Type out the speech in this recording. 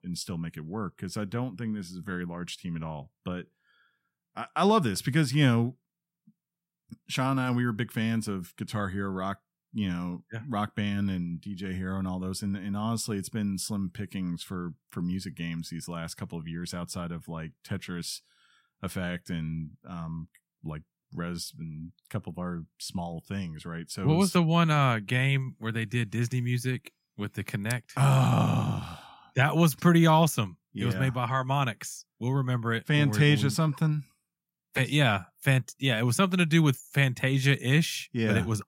and still make it work. Cause I don't think this is a very large team at all. But I, I love this because, you know, Sean and I, we were big fans of Guitar Hero, Rock, you know, yeah. Rock Band and DJ Hero and all those. And, and honestly, it's been slim pickings for for music games these last couple of years outside of like Tetris Effect and um, like res and a couple of our small things, right? So, what was, was the one uh, game where they did Disney music? with the connect oh that was pretty awesome yeah. it was made by harmonix we'll remember it fantasia something yeah Fant- yeah it was something to do with fantasia ish yeah but it was